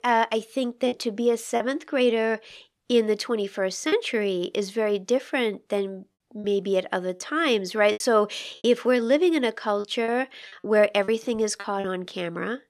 I think that. To to be a seventh grader in the 21st century is very different than maybe at other times, right? So if we're living in a culture where everything is caught on camera,